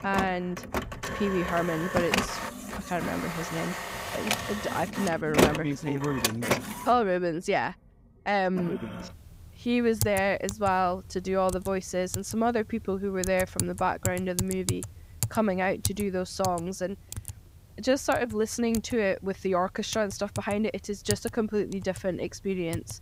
and pee wee herman but it's i can't remember his name. I, I, I can never remember I mean his Paul name. Rubens. Paul Rubens, yeah. Um, Paul Rubens. He was there as well to do all the voices and some other people who were there from the background of the movie, coming out to do those songs and just sort of listening to it with the orchestra and stuff behind it. It is just a completely different experience.